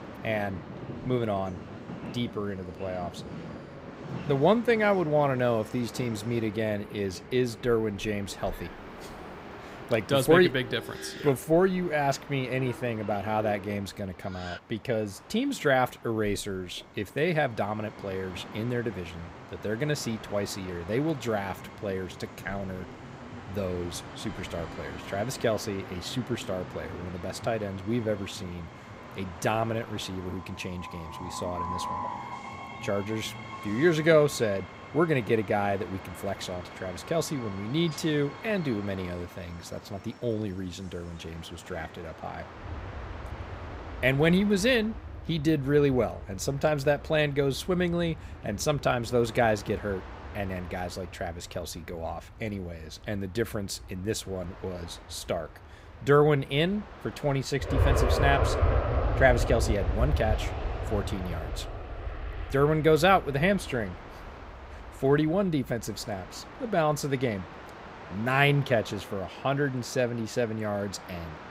And moving on. Deeper into the playoffs. The one thing I would want to know if these teams meet again is Is Derwin James healthy? like, it does make you, a big difference. Yeah. Before you ask me anything about how that game's going to come out, because teams draft erasers, if they have dominant players in their division that they're going to see twice a year, they will draft players to counter those superstar players. Travis Kelsey, a superstar player, one of the best tight ends we've ever seen a dominant receiver who can change games we saw it in this one chargers a few years ago said we're going to get a guy that we can flex on to travis kelsey when we need to and do many other things that's not the only reason derwin james was drafted up high and when he was in he did really well and sometimes that plan goes swimmingly and sometimes those guys get hurt and then guys like travis kelsey go off anyways and the difference in this one was stark derwin in for 26 defensive snaps Travis Kelsey had one catch, 14 yards. Derwin goes out with a hamstring, 41 defensive snaps, the balance of the game, nine catches for 177 yards and